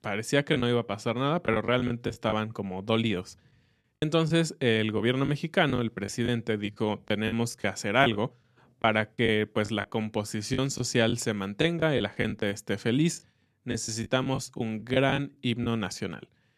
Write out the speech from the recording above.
parecía que no iba a pasar nada, pero realmente estaban como dolidos. Entonces, el gobierno mexicano, el presidente, dijo, tenemos que hacer algo para que pues la composición social se mantenga y la gente esté feliz, necesitamos un gran himno nacional.